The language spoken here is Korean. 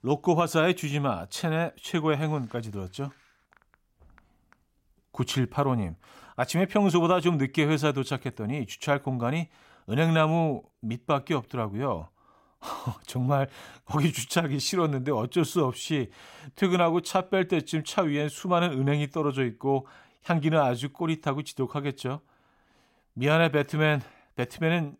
로코 화사의 주지마, 체내 최고의 행운까지 들었죠? 9785 님, 아침에 평소보다 좀 늦게 회사에 도착했더니 주차할 공간이 은행나무 밑밖에 없더라고요. 정말 거기 주차하기 싫었는데 어쩔 수 없이 퇴근하고 차뺄 때쯤 차 위엔 수많은 은행이 떨어져 있고 향기는 아주 꼬리타고 지독하겠죠. 미안해 배트맨. 배트맨은